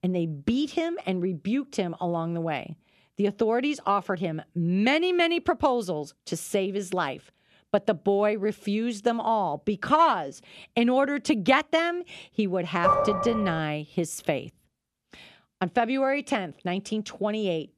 and they beat him and rebuked him along the way. The authorities offered him many, many proposals to save his life, but the boy refused them all because, in order to get them, he would have to deny his faith. On February 10th,